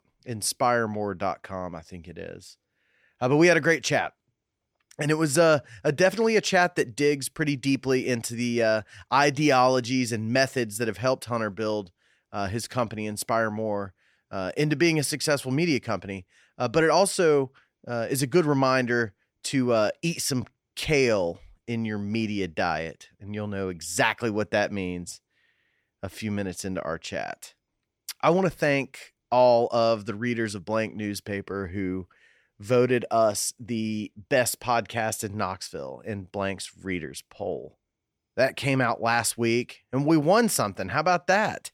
Inspiremore.com, I think it is. Uh, but we had a great chat. And it was uh, a definitely a chat that digs pretty deeply into the uh, ideologies and methods that have helped Hunter build uh, his company, inspire more uh, into being a successful media company. Uh, but it also uh, is a good reminder to uh, eat some kale in your media diet. And you'll know exactly what that means a few minutes into our chat. I want to thank all of the readers of Blank Newspaper who. Voted us the best podcast in Knoxville in Blank's Readers Poll, that came out last week, and we won something. How about that?